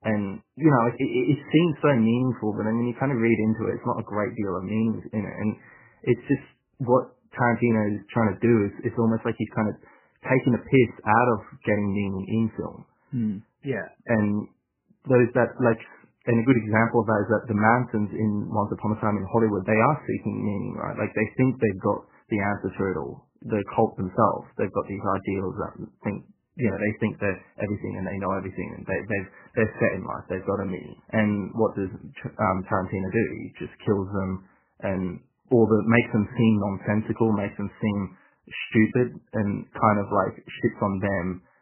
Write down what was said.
and you know, like it, it seems so meaningful. But then when you kind of read into it, it's not a great deal of meaning in it. And it's just what Tarantino is trying to do is—it's almost like he's kind of taking a piss out of getting meaning in film. Mm, yeah. And those that like, and a good example of that is that the Mansons in Once Upon a Time in Hollywood—they are seeking meaning, right? Like they think they've got the answer to it all the cult themselves they've got these ideals that think you know they think they're everything and they know everything and they, they've they're set in life they've got a meaning and what does um, tarantino do he just kills them and all that makes them seem nonsensical makes them seem stupid and kind of like shits on them